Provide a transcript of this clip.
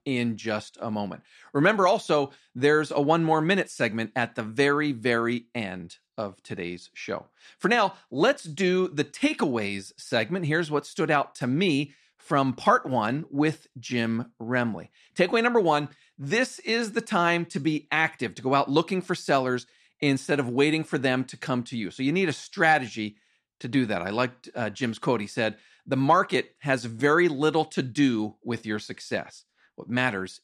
in just a moment. Remember also, there's a one more minute segment at the very, very end of today's show. For now, let's do the takeaways segment. Here's what stood out to me. From part one with Jim Remley. Takeaway number one this is the time to be active, to go out looking for sellers instead of waiting for them to come to you. So you need a strategy to do that. I liked uh, Jim's quote. He said, The market has very little to do with your success. What matters